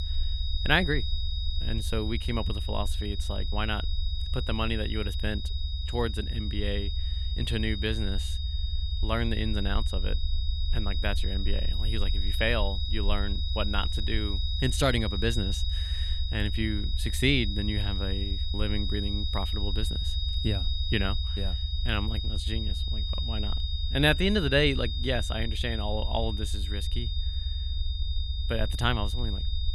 And I agree. And so we came up with a philosophy. It's like, why not put the money that you would have spent towards an MBA into a new business? Learn the ins and outs of it. And like, that's your MBA. And he was like, if you fail, you learn what not to do in starting up a business. And if you succeed, then you have a living, breathing, profitable business. Yeah. You know? Yeah. And I'm like, that's genius. I'm like, well, why not? And at the end of the day, like, yes, I understand all, all of this is risky. But at the time, I was only like